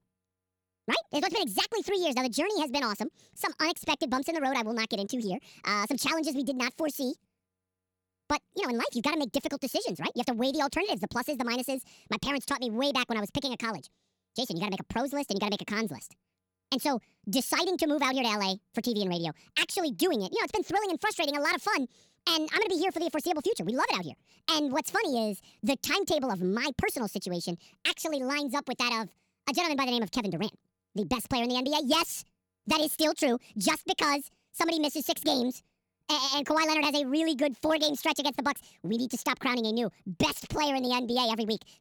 right? It's been exactly three years. Now, the journey has been awesome. Some unexpected bumps in the road I will not get into here, uh, some challenges we did not foresee. You know, in life, you've got to make difficult decisions, right? You have to weigh the alternatives, the pluses, the minuses. My parents taught me way back when I was picking a college. Jason, you got to make a pros list and you got to make a cons list. And so deciding to move out here to LA for TV and radio, actually doing it, you know, it's been thrilling and frustrating, a lot of fun. And I'm going to be here for the foreseeable future. We love it out here. And what's funny is the timetable of my personal situation actually lines up with that of a gentleman by the name of Kevin Durant. The best player in the NBA? Yes. That is still true just because somebody misses six games and Kawhi Leonard has a really good four-game stretch against the Bucks. We need to stop crowning a new best player in the NBA every week.